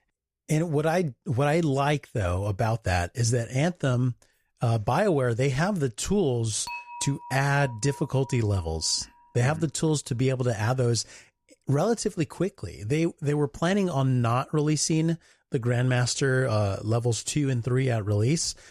And what I what I like though about that is that Anthem, uh, Bioware, they have the tools to add difficulty levels. They have mm. the tools to be able to add those. Relatively quickly, they they were planning on not releasing the Grandmaster uh, levels two and three at release